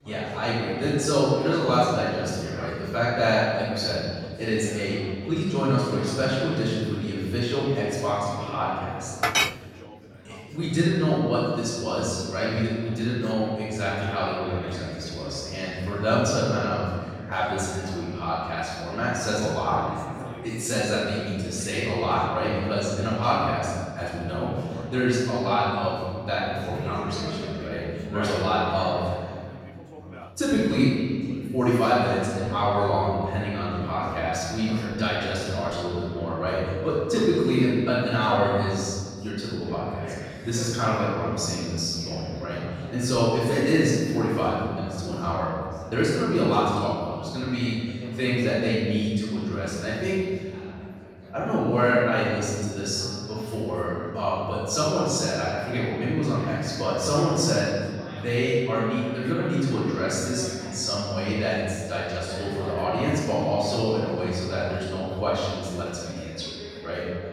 yeah, I agree. This, so there's a lot to digest here, right? The fact that like you said, it is a please join us for a special edition for the official Xbox podcast. It, we didn't know what this was, right? We we didn't know exactly how they were going to present this to us. And for them to kind of have this into a podcast format says a lot. It says that they need to say a lot, right? Because in a podcast, as we know, there's a lot of back and forth conversation, right? right. There's a lot of Typically forty-five minutes, an hour long, depending on the podcast. We've sure. digested ours a little bit more, right? But typically an, an hour is your typical podcast. This is kind of like where I'm seeing this going, right? And so if it is 45 minutes to an hour, there's gonna be a lot to talk about. There's gonna be things that they need to address. And I think I don't know where I listened to this before, um, but someone said, I, I forget what well, maybe it was on X, but someone said they are need they're going to need to address this in some way that it's digestible for the audience but also in a way so that there's no questions left to be answered right